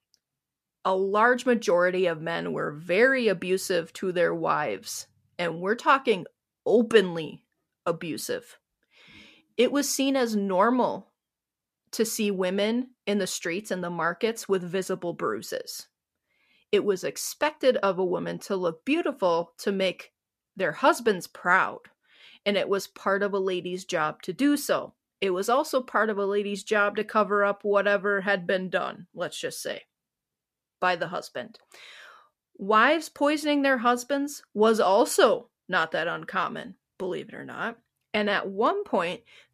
a large majority of men were very abusive to their wives and we're talking openly abusive it was seen as normal to see women in the streets and the markets with visible bruises it was expected of a woman to look beautiful to make their husbands proud and it was part of a lady's job to do so it was also part of a lady's job to cover up whatever had been done, let's just say, by the husband. Wives poisoning their husbands was also not that uncommon, believe it or not. And at one point,